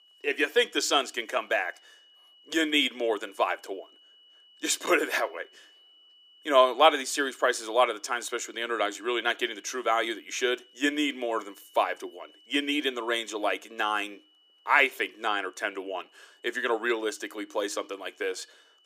If you think the suns can come back, you need more than five to one. Just put it that way. you know a lot of these series prices, a lot of the time, especially with the underdogs, you're really not getting the true value that you should, you need more than five to one. You need in the range of like nine. I think nine or 10 to one if you're going to realistically play something like this